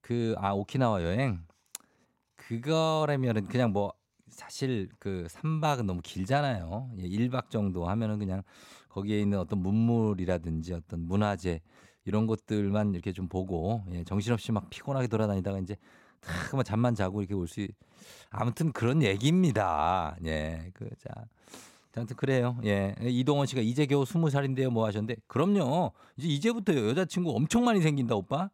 그, 아, 오키나와 여행? 그거라면 은 그냥 뭐 사실 그 3박은 너무 길잖아요. 예, 1박 정도 하면은 그냥 거기에 있는 어떤 문물이라든지 어떤 문화재 이런 것들만 이렇게 좀 보고 예, 정신없이 막 피곤하게 돌아다니다가 이제 탁 잠만 자고 이렇게 올 수, 있. 아무튼 그런 얘기입니다. 예, 그, 자. 아무튼 그래요. 예, 이동원 씨가 이제 겨우 20살인데요 뭐 하셨는데 그럼요. 이제 이제부터 여자친구 엄청 많이 생긴다 오빠?